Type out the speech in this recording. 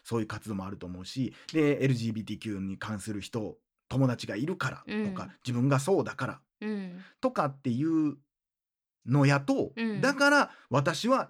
そういう活動もあると思うし、うん、で、LGBTQ に関する人、友達がいるから、とか、うん、自分がそうだから、とかっていうのやと、うん、だから私は